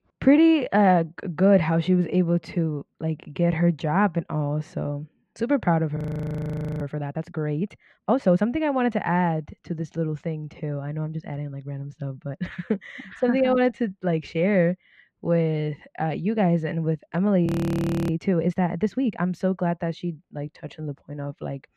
pretty uh good how she was able to like get her job and all so super proud of her for that that's great also something i wanted to add to this little thing too i know i'm just adding like random stuff but something i wanted to like share with uh you guys and with emily too is that this week i'm so glad that she like touched on the point of like